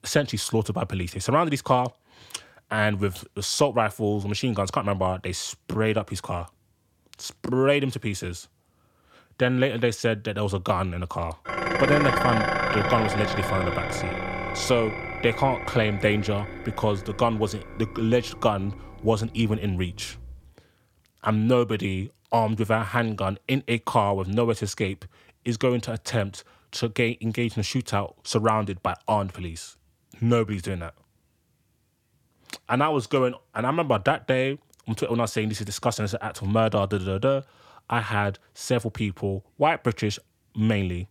essentially slaughtered by police. They surrounded his car, and with assault rifles machine guns, can't remember. They sprayed up his car, sprayed him to pieces. Then later they said that there was a gun in the car, but then they found the gun was allegedly found in the back seat. So. They can't claim danger because the gun wasn't the alleged gun wasn't even in reach, and nobody armed with a handgun in a car with nowhere to escape is going to attempt to get, engage in a shootout surrounded by armed police. Nobody's doing that. And I was going, and I remember that day. On Twitter when i was saying this is disgusting. This is an act of murder. Da da da. I had several people, white British mainly,